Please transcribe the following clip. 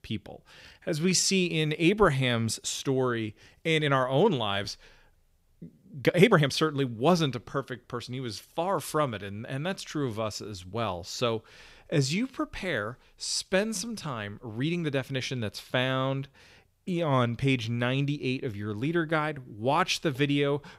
people. As we see in Abraham's story and in our own lives, Abraham certainly wasn't a perfect person. He was far from it. And, and that's true of us as well. So as you prepare, spend some time reading the definition that's found. On page 98 of your leader guide, watch the video.